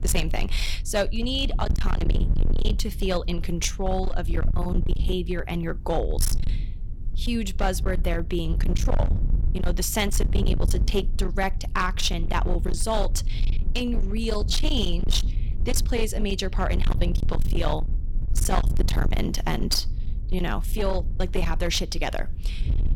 the same thing. So, you need autonomy. You need to feel in control of your own behavior and your goals. Huge buzzword there being control, you know, the sense of being able to take direct action that will result in real change. This plays a major part in helping people feel self determined and, you know, feel like they have their shit together.